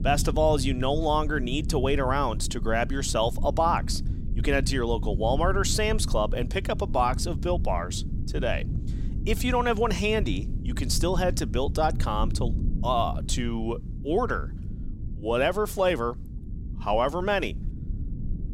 Best of all is you no longer need to wait around to grab yourself a box. You can head to your local Walmart or Sam's Club and pick up a box of Built Bars today. If you don't have one handy, you can still head to Built.com to uh, to order whatever flavor, however many